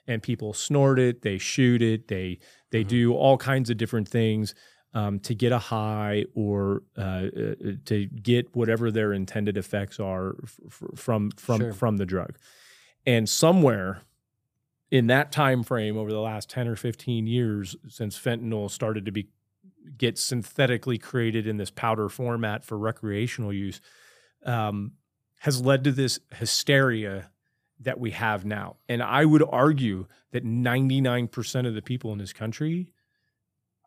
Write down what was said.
and people snort it they shoot it they they mm-hmm. do all kinds of different things um, to get a high or uh, uh, to get whatever their intended effects are f- f- from from sure. from the drug and somewhere in that time frame over the last 10 or 15 years since fentanyl started to be Get synthetically created in this powder format for recreational use, um, has led to this hysteria that we have now. And I would argue that ninety nine percent of the people in this country